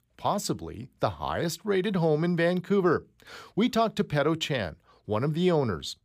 possibly the highest rated home in vancouver we talked to peto chan one of the owners